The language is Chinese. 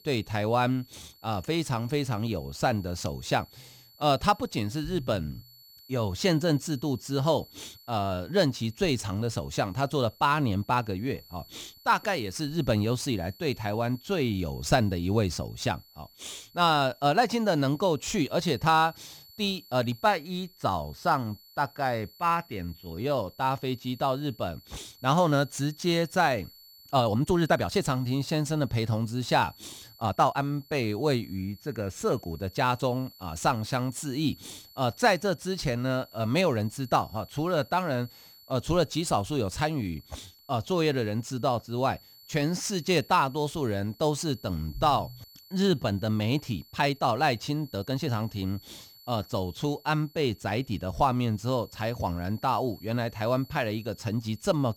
对台湾啊、呃、非常非常友善的首相，呃，他不仅是日本。有宪政制度之后，呃，任期最长的首相，他做了八年八个月啊、哦，大概也是日本有史以来对台湾最友善的一位首相啊、哦。那呃赖清德能够去，而且他第一呃礼拜一早上大概八点左右搭飞机到日本，然后呢直接在。呃，我们驻日代表谢长廷先生的陪同之下，啊、呃，到安倍位于这个涩谷的家中啊、呃，上香致意。呃，在这之前呢，呃，没有人知道、啊、除了当然，呃，除了极少数有参与啊、呃、作业的人知道之外，全世界大多数人都是等到日本的媒体拍到赖清德跟谢长廷。呃，走出安倍宅邸的画面之后，才恍然大悟，原来台湾派了一个层级这